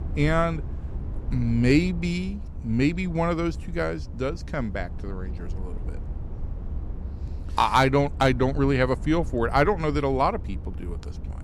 And maybe maybe one of those two guys does come back to the Rangers a little bit. I don't. I don't really have a feel for it. I don't know that a lot of people do at this point.